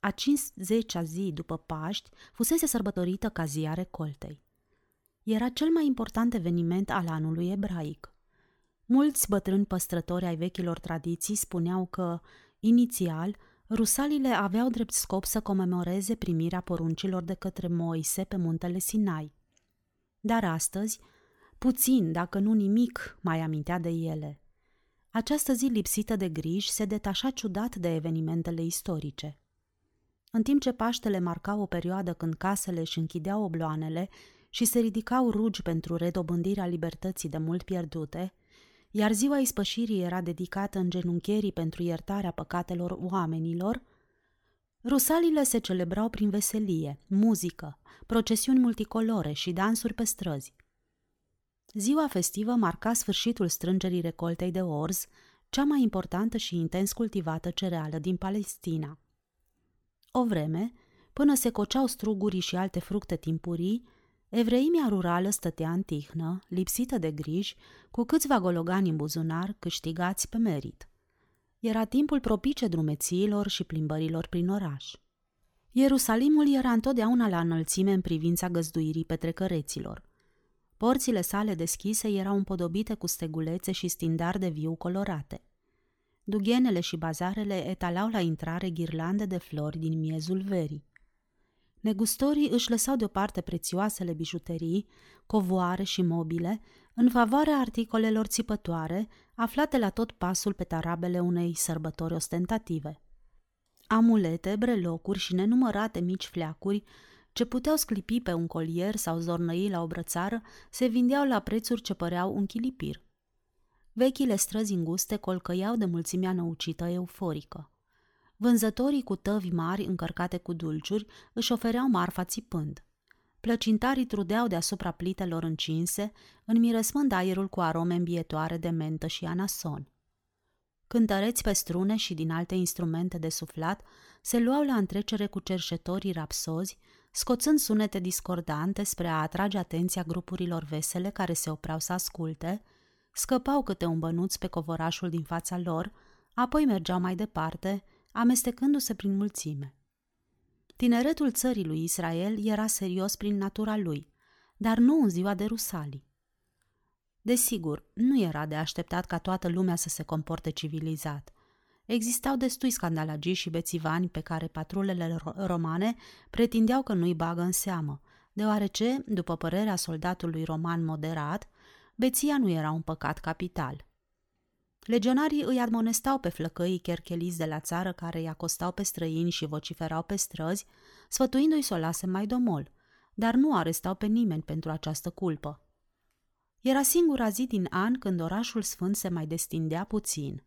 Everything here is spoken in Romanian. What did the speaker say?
a 50-a zi după Paști, fusese sărbătorită cazia recoltei. Era cel mai important eveniment al anului ebraic. Mulți bătrâni păstrători ai vechilor tradiții spuneau că, inițial, rusalile aveau drept scop să comemoreze primirea poruncilor de către Moise pe muntele Sinai. Dar astăzi, puțin, dacă nu nimic, mai amintea de ele. Această zi lipsită de griji se detașa ciudat de evenimentele istorice. În timp ce Paștele marcau o perioadă când casele își închideau obloanele și se ridicau rugi pentru redobândirea libertății de mult pierdute, iar ziua ispășirii era dedicată în genuncherii pentru iertarea păcatelor oamenilor, rusalile se celebrau prin veselie, muzică, procesiuni multicolore și dansuri pe străzi. Ziua festivă marca sfârșitul strângerii recoltei de orz, cea mai importantă și intens cultivată cereală din Palestina. O vreme, până se coceau strugurii și alte fructe timpurii, evreimia rurală stătea în tihnă, lipsită de griji, cu câțiva gologani în buzunar câștigați pe merit. Era timpul propice drumețiilor și plimbărilor prin oraș. Ierusalimul era întotdeauna la înălțime în privința găzduirii petrecăreților. Porțile sale deschise erau împodobite cu stegulețe și stindarde viu colorate. Dughenele și bazarele etalau la intrare ghirlande de flori din miezul verii. Negustorii își lăsau deoparte prețioasele bijuterii, covoare și mobile, în favoarea articolelor țipătoare, aflate la tot pasul pe tarabele unei sărbători ostentative. Amulete, brelocuri și nenumărate mici fleacuri, ce puteau sclipi pe un colier sau zornăi la o brățară, se vindeau la prețuri ce păreau un chilipir. Vechile străzi înguste colcăiau de mulțimea năucită euforică. Vânzătorii cu tăvi mari încărcate cu dulciuri își ofereau marfa țipând. Plăcintarii trudeau deasupra plitelor încinse, înmirăsmând aerul cu arome îmbietoare de mentă și anason. Cântăreți pe strune și din alte instrumente de suflat se luau la întrecere cu cerșetorii rapsozi, scoțând sunete discordante spre a atrage atenția grupurilor vesele care se opreau să asculte, scăpau câte un bănuț pe covorașul din fața lor, apoi mergeau mai departe, amestecându-se prin mulțime. Tineretul țării lui Israel era serios prin natura lui, dar nu în ziua de Rusalii. Desigur, nu era de așteptat ca toată lumea să se comporte civilizat. Existau destui scandalagii și bețivani pe care patrulele romane pretindeau că nu-i bagă în seamă, deoarece, după părerea soldatului roman moderat, beția nu era un păcat capital. Legionarii îi admonestau pe flăcăii cherchelizi de la țară care îi acostau pe străini și vociferau pe străzi, sfătuindu-i să o lase mai domol, dar nu arestau pe nimeni pentru această culpă. Era singura zi din an când orașul sfânt se mai destindea puțin.